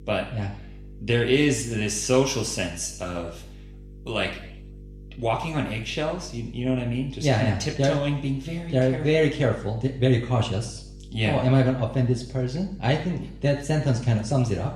But yeah. there is this social sense of like walking on eggshells you, you know what i mean just yeah, kind of yeah. tiptoeing they're, being very they're careful. very careful very cautious yeah oh, am i going to offend this person i think that sentence kind of sums it up